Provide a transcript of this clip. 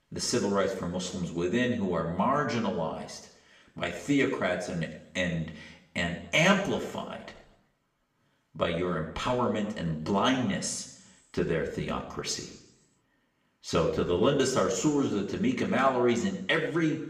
the civil rights for Muslims within who are marginalized by theocrats and and, and amplified by your empowerment and blindness to their theocracy so, to the Linda Sarsour's, the Tamika Mallory's, and every